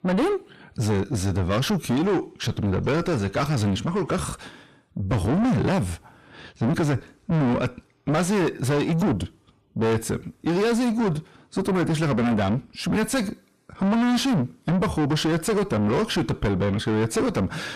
מדהים. זה, זה דבר שהוא כאילו, כשאתה מדברת על זה ככה, זה נשמע כל כך... ברור מאליו, זה מי כזה, נו, את, מה זה, זה איגוד בעצם, עירייה זה איגוד, זאת אומרת, יש לך בן אדם שמייצג המון אנשים, הם בחרו בו שייצג אותם, לא רק שהוא יטפל בהם, אלא שייצג אותם,